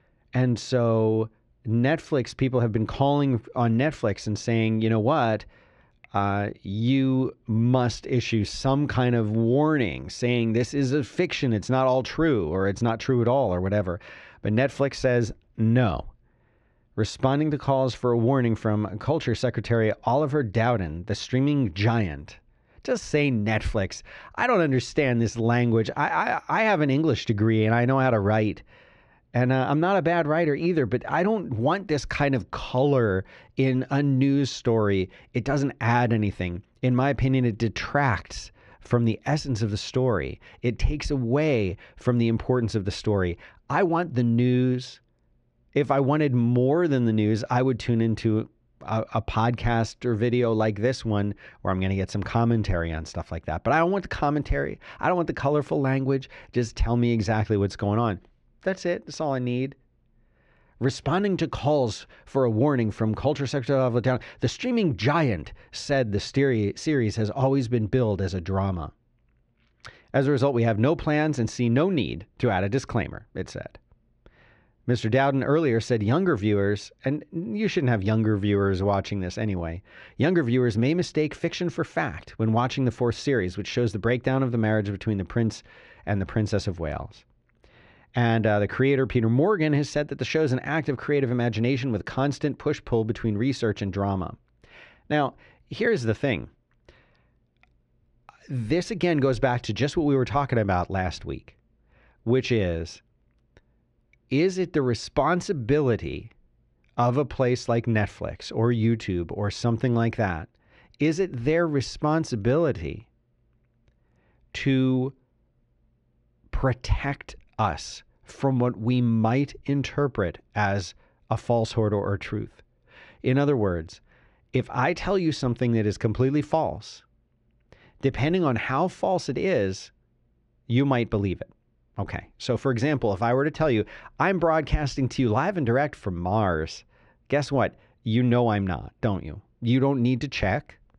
And so, Netflix people have been calling on Netflix and saying, you know what? Uh, you must issue some kind of warning saying this is a fiction, it's not all true, or it's not true at all, or whatever. But Netflix says no. Responding to calls for a warning from Culture Secretary Oliver Dowden, the streaming giant. Just say, Netflix, I don't understand this language. I, I, I have an English degree and I know how to write. And uh, I'm not a bad writer either, but I don't want this kind of color in a news story. It doesn't add anything. In my opinion, it detracts from the essence of the story. It takes away from the importance of the story. I want the news. If I wanted more than the news, I would tune into a, a podcast or video like this one where I'm going to get some commentary on stuff like that. But I don't want the commentary, I don't want the colorful language. Just tell me exactly what's going on. That's it. That's all I need. Responding to calls for a warning from Culture Secretary of the Town, the streaming giant said the series has always been billed as a drama. As a result, we have no plans and see no need to add a disclaimer, it said. Mr. Dowden earlier said younger viewers, and you shouldn't have younger viewers watching this anyway, younger viewers may mistake fiction for fact when watching the fourth series, which shows the breakdown of the marriage between the prince and the princess of Wales. And uh, the creator, Peter Morgan, has said that the show is an act of creative imagination with constant push pull between research and drama. Now, here's the thing. This again goes back to just what we were talking about last week, which is is it the responsibility of a place like Netflix or YouTube or something like that? Is it their responsibility to protect? us from what we might interpret as a falsehood or truth in other words if I tell you something that is completely false depending on how false it is you might believe it okay so for example if I were to tell you I'm broadcasting to you live and direct from Mars guess what you know I'm not don't you you don't need to check